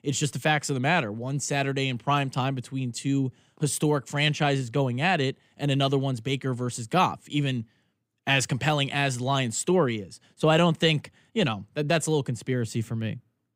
It's just the facts of the matter. One Saturday in prime time between two historic franchises going at it, and another one's Baker versus Goff, even as compelling as the Lion's story is. So I don't think, you know, that, that's a little conspiracy for me.